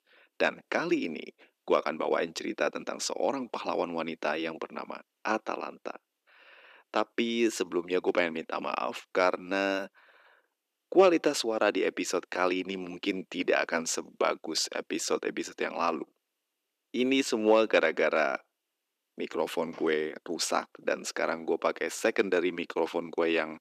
Dan kali ini, Gue akan bawain cerita tentang seorang pahlawan wanita yang bernama Atalanta. Tapi sebelumnya, gue pengen minta maaf karena kualitas suara di episode kali ini mungkin tidak akan sebagus episode-episode yang lalu. Ini semua gara-gara mikrofon gue rusak, dan sekarang gue pakai secondary mikrofon gue yang